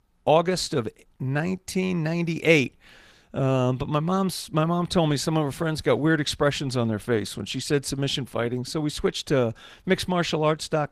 August of 1998. Um, but my, mom's, my mom told me some of her friends got weird expressions on their face when she said submission fighting. So we switched to